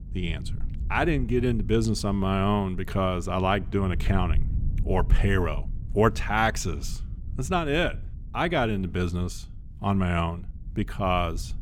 the answer. I didn't get into business on my own because I like doing accounting or payroll. Or taxes. That's not it. I got into business on my own because